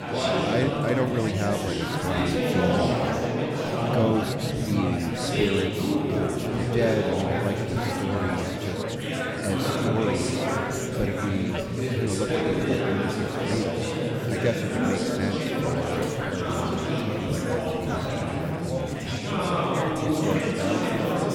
I don't really have like a strong feeling about ghosts being spirits of the dead. I mean, I like these stories just as stories, but if we, Kind of look at these like, well, is this real? I guess it would make sense for paranormal activity like that to be much more likely at an actual historical battlefield,